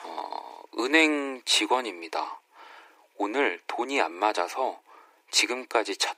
어, 은행 직원입니다. 오늘 돈이 안 맞아서 지금까지